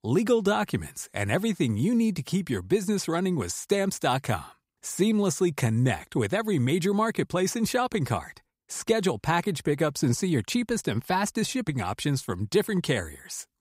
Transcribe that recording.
legal documents, and everything you need to keep your business running with Stamps.com seamlessly connect with every major marketplace and shopping cart. Schedule package pickups and see your cheapest and fastest shipping options from different carriers.